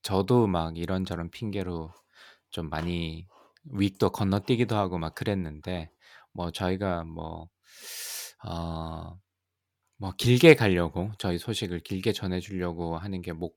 저도 막 이런저런 핑계로 좀 많이 위도 건너뛰기도 하고 막 그랬는데 뭐 저희가 뭐어뭐 어뭐 길게 가려고 저희 소식을 길게 전해주려고 하는 게